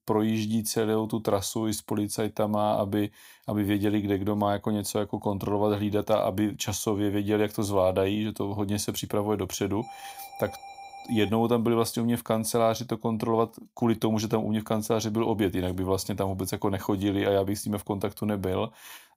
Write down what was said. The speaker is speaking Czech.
projíždí celou tu trasu i s policajtama, aby, aby věděli, kde kdo má jako něco jako kontrolovat, hlídat a aby časově věděli, jak to zvládají, že to hodně se připravuje dopředu. Tak jednou tam byli vlastně u mě v kanceláři to kontrolovat kvůli tomu, že tam u mě v kanceláři byl oběd, jinak by vlastně tam vůbec jako nechodili a já bych s nimi v kontaktu nebyl,